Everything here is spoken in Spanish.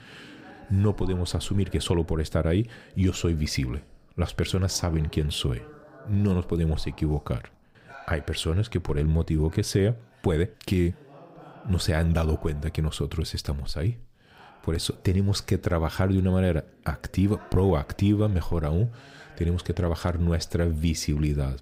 No podemos asumir que solo por estar ahí yo soy visible. Las personas saben quién soy. No nos podemos equivocar. Hay personas que por el motivo que sea puede que no se han dado cuenta que nosotros estamos ahí. Por eso tenemos que trabajar de una manera activa, proactiva, mejor aún, tenemos que trabajar nuestra visibilidad,